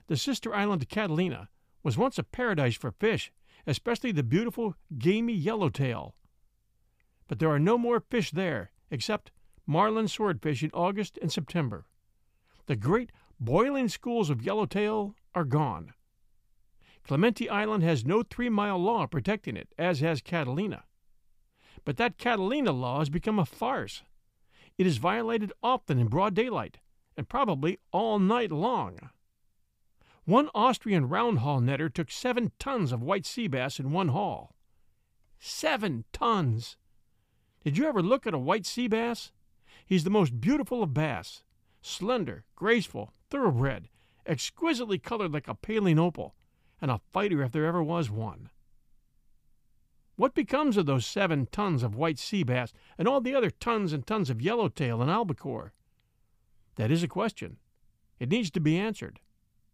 the sister island to Catalina, was once a paradise for fish, especially the beautiful gamey yellowtail. But there are no more fish there except marlin swordfish in August and September. The great boiling schools of yellowtail are gone. Clementi Island has no 3-mile law protecting it as has Catalina. But that Catalina law has become a farce. It is violated often in broad daylight. And probably all night long. One Austrian round haul netter took seven tons of white sea bass in one haul. Seven tons! Did you ever look at a white sea bass? He's the most beautiful of bass slender, graceful, thoroughbred, exquisitely colored like a paling opal, and a fighter if there ever was one. What becomes of those seven tons of white sea bass and all the other tons and tons of yellowtail and albacore? That is a question. It needs to be answered.